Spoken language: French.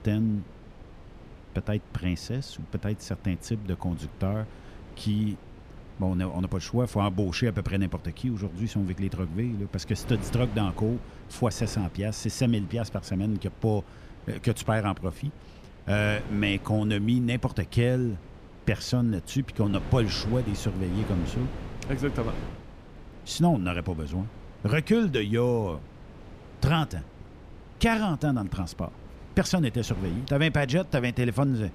peut-être, princesses ou peut-être certains types de conducteurs qui, bon, on n'a pas le choix, il faut embaucher à peu près n'importe qui aujourd'hui si on veut que les drogues veillent. parce que si tu as 10 d'encours fois fois 700$, c'est pièces par semaine qu'il a pas, euh, que tu perds en profit, euh, mais qu'on a mis n'importe quelle personne là-dessus, puis qu'on n'a pas le choix de surveiller comme ça. Exactement. Sinon, on n'aurait pas besoin. Recul de il y a 30 ans, 40 ans dans le transport. Personne n'était surveillé. Tu avais un Padget, tu avais un téléphone,